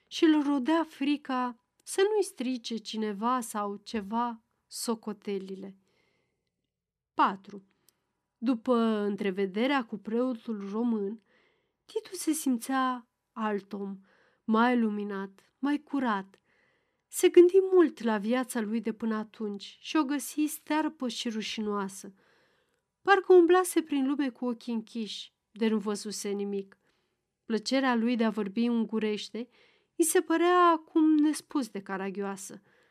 și îl rodea frica să nu-i strice cineva sau ceva socotelile. 4. După întrevederea cu preotul român, Titu se simțea alt om, mai luminat, mai curat, se gândi mult la viața lui de până atunci și o găsi stearpă și rușinoasă. Parcă umblase prin lume cu ochii închiși, de nu văzuse nimic. Plăcerea lui de a vorbi ungurește îi se părea acum nespus de caragioasă.